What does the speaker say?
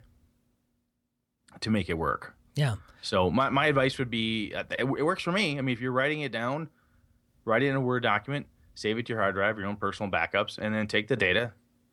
to make it work. Yeah. So my my advice would be it works for me. I mean, if you're writing it down, write it in a word document save it to your hard drive your own personal backups and then take the data